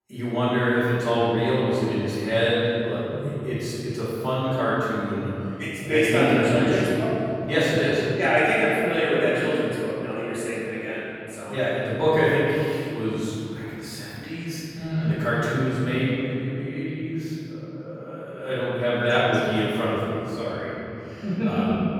you wonder if it's all real. Was it in his head? Mm. It's it's a fun cartoon. It's based that you on can the children's appreciate. book yes it is yeah I think I'm familiar with that children's book now that you're saying that again so yeah the book I think was back in the 70s mm. and the cartoon is made maybe in the 80s uh, I don't have that's that awesome. wiki in front of me sorry um,